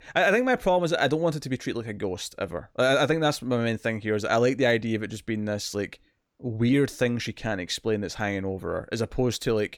I, I think my problem is that I don't want it to be treated like a ghost ever. I, I think that's my main thing here is that I like the idea of it just being this like weird thing she can't explain that's hanging over her, as opposed to